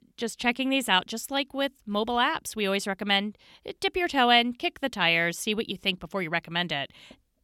just checking these out, just like with mobile apps. We always recommend dip your toe in, kick the tires, see what you think before you recommend it